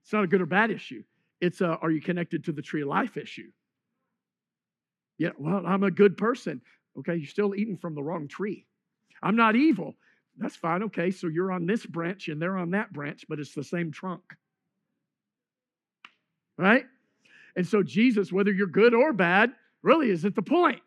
It's not a good or bad issue. It's a are you connected to the tree of life issue? Yeah. Well, I'm a good person. Okay. You're still eating from the wrong tree. I'm not evil. That's fine. Okay. So you're on this branch and they're on that branch, but it's the same trunk. Right? And so, Jesus, whether you're good or bad, really isn't the point.